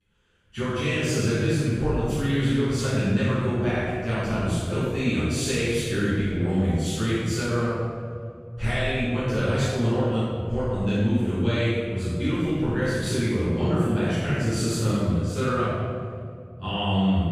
George Ann says I visited Portland three years ago, decided to never go back. Downtown was filthy, unsafe, scary people roaming the street, etc. Patty went to high school in Portland. Portland then moved away. It was a beautiful, progressive city with a wonderful mass transit system, etc. Um.